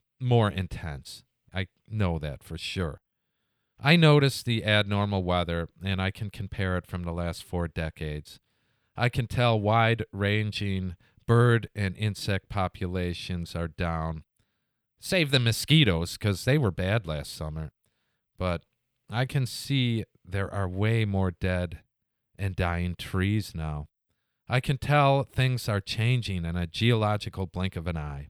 more intense. I know that for sure. I notice the abnormal weather and I can compare it from the last four decades. I can tell wide ranging bird and insect populations are down. Save the mosquitoes, because they were bad last summer. But I can see there are way more dead and dying trees now. I can tell things are changing in a geological blink of an eye.